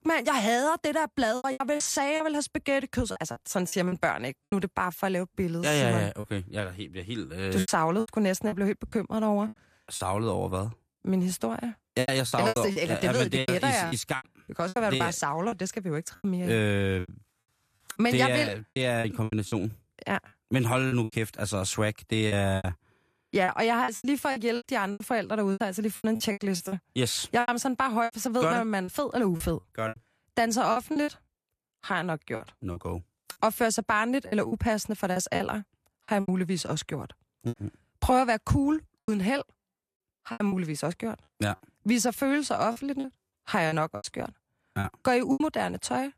mand, jeg hader det der blad og jeg vil sige, jeg vil have spaghetti kød. Altså, sådan siger man børn ikke. Nu er det bare for at lave et billede. Ja ja ja okay, jeg er helt, jeg er helt. Øh, du savlede skulle næsten jeg blev helt bekymret over. Savlede over hvad? Min historie. Ja jeg savlede. Eller det, ja, ja, det er gætter i, jeg. i skam. Det kan også være at du bare savler, det skal vi jo ikke træde mere. Øh... Men det, jeg er, vil... det er en kombination. Ja. Men hold nu kæft, altså swag, det er... Ja, og jeg har altså lige for at hjælpe de andre forældre derude, så har jeg altså lige fundet en checkliste. Yes. Jeg rammer sådan bare højt, for så ved man, det? om man er fed eller ufed. Gør det. Danser offentligt, har jeg nok gjort. No go. Og før sig barnligt eller upassende for deres alder, har jeg muligvis også gjort. Mm-hmm. Prøv at være cool uden held, har jeg muligvis også gjort. Ja. Viser følelser offentligt, har jeg nok også gjort. Ja. Går i umoderne tøj,